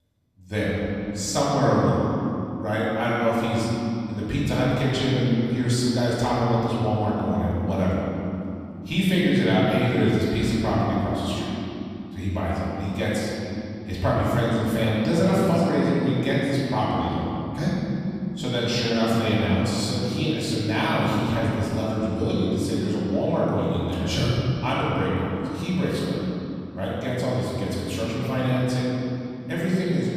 there, somewhere over there, right? I don't know if he's in the Pizza Hut kitchen and hears some guys talking about this Walmart going in, whatever. He figures it out. Hey, there's this piece of property across the street. So he buys it. He gets his, his probably friends and family does right, enough fundraising somebody. where he gets this property, though. Okay. So then, sure enough, they announce. So then he and so now he has this leverage ability to say, "There's a Walmart going in there. Sure, I'm going to break ground." So he breaks ground, right? Gets all this, gets construction financing. Everything is